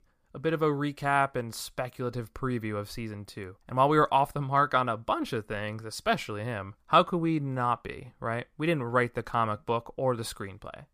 a bit of a recap and speculative preview of season 2 and while we were off the mark on a bunch of things especially him how could we not be right we didn't write the comic book or the screenplay